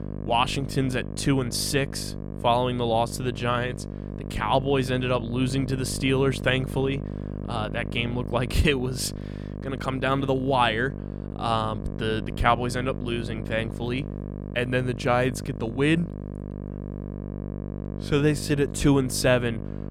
Washington's at two and six following the loss to the Giants. The Cowboys ended up losing to the Steelers. Thankfully, uh, that game looked like it was gonna come down to the wire. Um, but the the Cowboys end up losing, thankfully, and then the Giants get the win. So they sit at two and seven